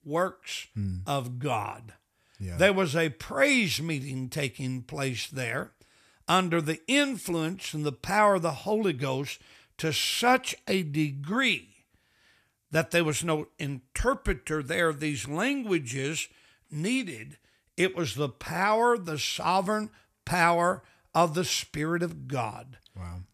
works hmm. of God. Yeah. There was a praise meeting taking place there under the influence and the power of the Holy Ghost to such a degree that there was no interpreter there, these languages needed. It was the power, the sovereign power of the Spirit of God wow.